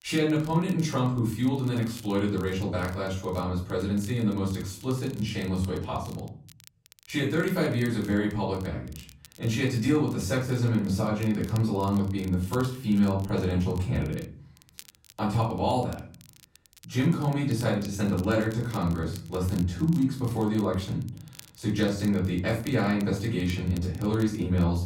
She had an opponent in Trump who fueled and then exploited the racial backlash to Obama's presidency in the most explicit and shameless way possible. She had 35 years of very public baggage, and she had to deal with the sexism and misogyny that comes along with being the first female presidential candidate. On top of all that, Jim Comey decided to send a letter to Congress less than two weeks before the election, suggesting that the FBI investigation into Hillary's emails